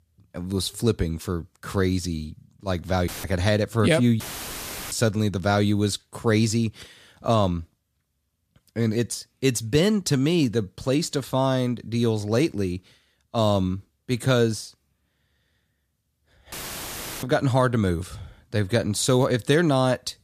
was flipping for crazy like value. Like I'd had it for a yep. few suddenly the value was crazy. Um and it's it's been to me the place to find deals lately um, because have gotten hard to move. They've gotten so if they're not